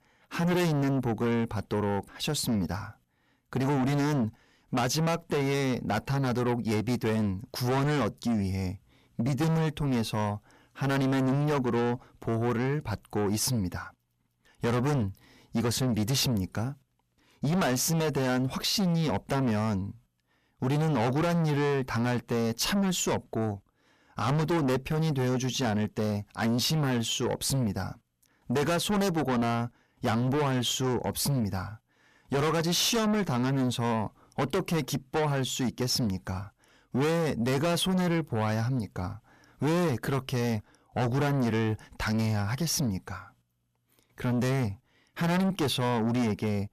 하늘에 있는 복을 받도록 하셨습니다. 그리고 우리는 마지막 때에 나타나도록 예비된 구원을 얻기 위해 믿음을 통해서 하나님의 능력으로 보호를 받고 있습니다. 여러분 이것을 믿으십니까? 이 말씀에 대한 확신이 없다면. 우리는 억울한 일을 당할 때 참을 수 없고 아무도 내 편이 되어주지 않을 때 안심할 수 없습니다. 내가 손해보거나 양보할 수 없습니다. 여러 가지 시험을 당하면서 어떻게 기뻐할 수 있겠습니까? 왜 내가 손해를 보아야 합니까? 왜 그렇게 억울한 일을 당해야 하겠습니까? 그런데 하나님께서 우리에게